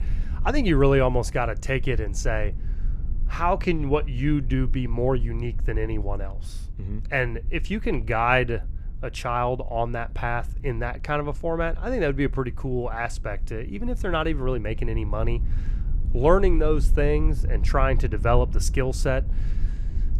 i think you really almost got to take it and say how can what you do be more unique than anyone else mm-hmm. and if you can guide a child on that path in that kind of a format i think that would be a pretty cool aspect to even if they're not even really making any money learning those things and trying to develop the skill set